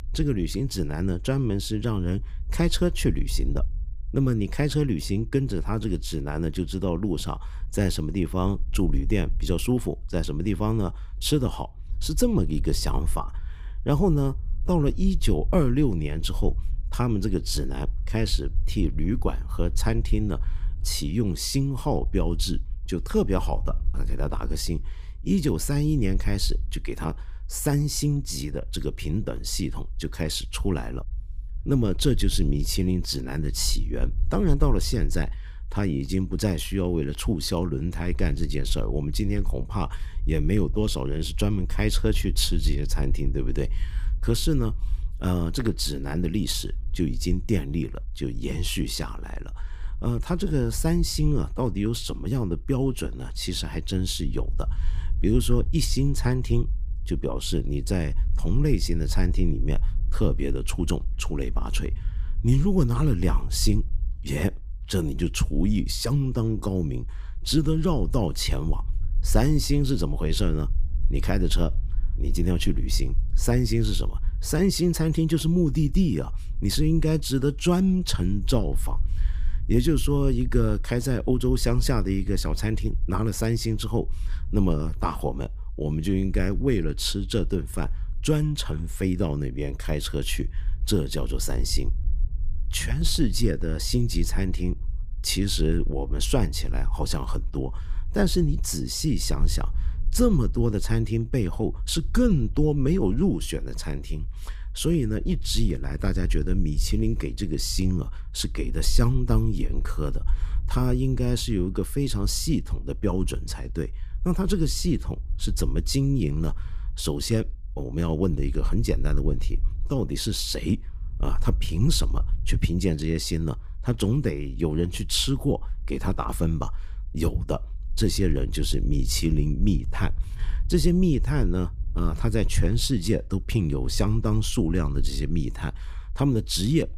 。这个旅行指南呢，专门是让人开车去旅行的。那么你开车旅行，跟着他这个指南呢，就知道路上在什么地方住旅店比较舒服，在什么地方呢吃得好。是这么一个想法，然后呢，到了一九二六年之后，他们这个指南开始替旅馆和餐厅呢启用星号标志，就特别好的给他打个星。一九三一年开始就给他三星级的这个平等系统就开始出来了，那么这就是米其林指南的起源。当然，到了现在。他已经不再需要为了促销轮胎干这件事儿。我们今天恐怕也没有多少人是专门开车去吃这些餐厅，对不对？可是呢，呃，这个指南的历史就已经建立了，就延续下来了。呃，它这个三星啊，到底有什么样的标准呢？其实还真是有的。比如说，一星餐厅就表示你在同类型的餐厅里面特别的出众、出类拔萃。你如果拿了两星，也这你就厨艺相当高明，值得绕道前往。三星是怎么回事呢？你开的车，你今天要去旅行，三星是什么？三星餐厅就是目的地啊！你是应该值得专程造访。也就是说，一个开在欧洲乡下的一个小餐厅，拿了三星之后，那么大伙们，我们就应该为了吃这顿饭专程飞到那边开车去，这叫做三星。全世界的星级餐厅，其实我们算起来好像很多，但是你仔细想想，这么多的餐厅背后是更多没有入选的餐厅，所以呢，一直以来大家觉得米其林给这个星啊是给的相当严苛的，它应该是有一个非常系统的标准才对。那它这个系统是怎么经营呢？首先我们要问的一个很简单的问题，到底是谁？啊，他凭什么去评鉴这些心呢？他总得有人去吃过，给他打分吧。有的这些人就是米其林密探，这些密探呢，啊，他在全世界都聘有相当数量的这些密探，他们的职业